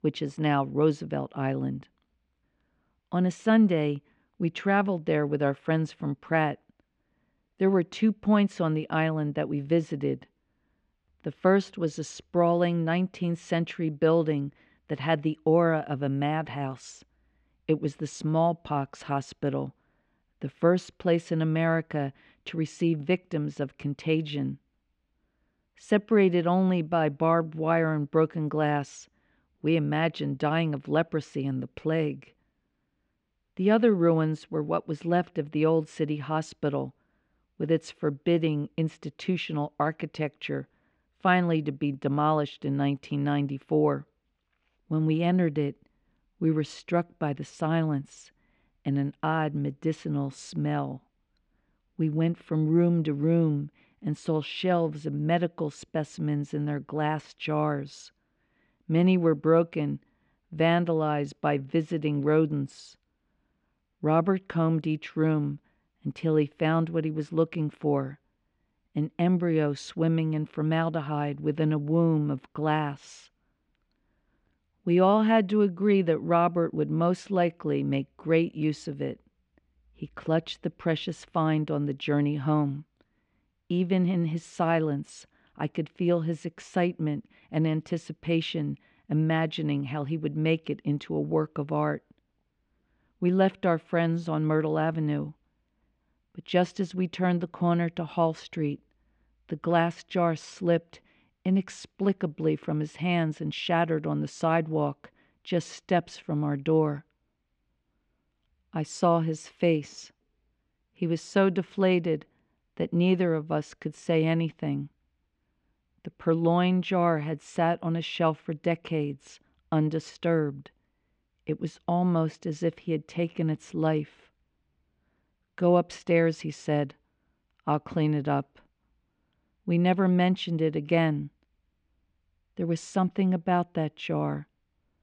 which is now roosevelt island. On a Sunday, we traveled there with our friends from Pratt. There were two points on the island that we visited. The first was a sprawling 19th century building that had the aura of a madhouse. It was the smallpox hospital, the first place in America to receive victims of contagion. Separated only by barbed wire and broken glass, we imagined dying of leprosy and the plague. The other ruins were what was left of the old city hospital, with its forbidding institutional architecture, finally to be demolished in 1994. When we entered it, we were struck by the silence and an odd medicinal smell. We went from room to room and saw shelves of medical specimens in their glass jars. Many were broken, vandalized by visiting rodents. Robert combed each room until he found what he was looking for, an embryo swimming in formaldehyde within a womb of glass. We all had to agree that Robert would most likely make great use of it. He clutched the precious find on the journey home. Even in his silence, I could feel his excitement and anticipation, imagining how he would make it into a work of art. We left our friends on Myrtle Avenue. But just as we turned the corner to Hall Street, the glass jar slipped inexplicably from his hands and shattered on the sidewalk just steps from our door. I saw his face. He was so deflated that neither of us could say anything. The purloined jar had sat on a shelf for decades, undisturbed. It was almost as if he had taken its life. Go upstairs, he said. I'll clean it up. We never mentioned it again. There was something about that jar.